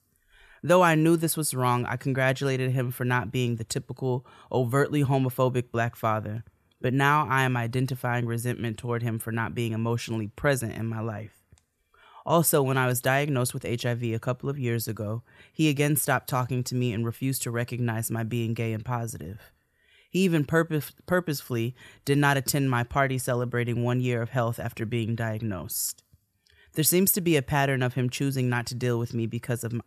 Though I knew this was wrong, I congratulated him for not being the typical, overtly homophobic black father. But now I am identifying resentment toward him for not being emotionally present in my life also when i was diagnosed with hiv a couple of years ago he again stopped talking to me and refused to recognize my being gay and positive he even purpose- purposefully did not attend my party celebrating one year of health after being diagnosed. there seems to be a pattern of him choosing not to deal with me because of my-